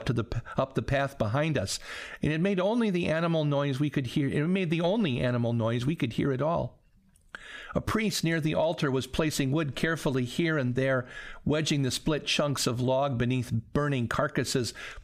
to the, up the path behind us, and it made only the animal noise we could hear it made the only animal noise we could hear at all. A priest near the altar was placing wood carefully here and there, wedging the split chunks of log beneath burning carcasses,